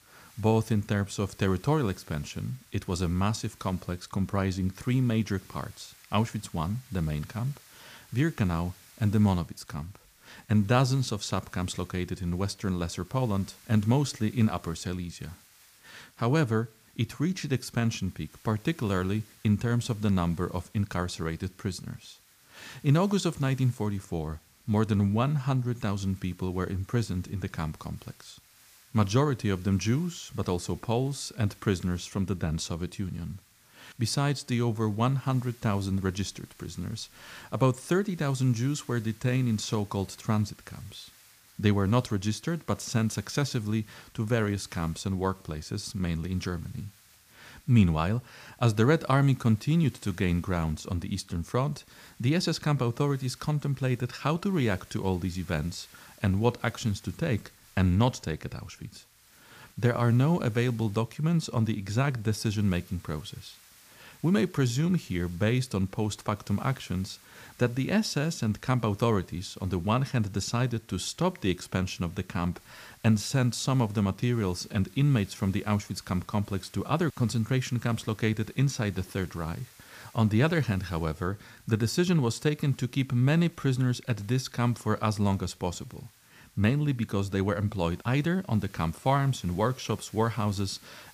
both in terms of territorial expansion, it was a massive complex comprising three major parts Auschwitz I, the main camp, Virkanau, and the Monowitz camp, and dozens of subcamps located in western Lesser Poland and mostly in Upper Silesia. However, it reached expansion peak particularly in terms of the number of incarcerated prisoners in august of 1944 more than 100000 people were imprisoned in the camp complex majority of them jews but also poles and prisoners from the then soviet union besides the over 100000 registered prisoners about 30000 jews were detained in so-called transit camps they were not registered but sent successively to various camps and workplaces, mainly in Germany. Meanwhile, as the Red Army continued to gain grounds on the Eastern Front, the SS camp authorities contemplated how to react to all these events and what actions to take and not take at Auschwitz. There are no available documents on the exact decision making process. We may presume here, based on post factum actions, that the SS and camp authorities on the one hand decided to stop the expansion of the camp and send some of the materials and inmates from the Auschwitz camp complex to other concentration camps located inside the Third Reich. On the other hand, however, the decision was taken to keep many prisoners at this camp for as long as possible. Mainly because they were employed either on the camp farms, in workshops, warehouses,